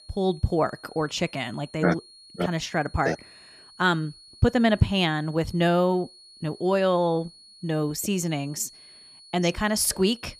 pulled pork or chicken like they uh, kind of uh, shred apart. Yeah. Um put them in a pan with no no oil, no seasonings and they kind of squeak